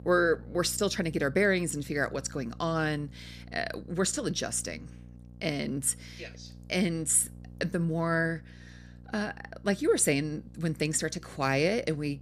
we're we're still trying to get our bearings and figure out what's going on uh, we're still adjusting and yes. and the more uh, like you were saying, when things start to quiet and we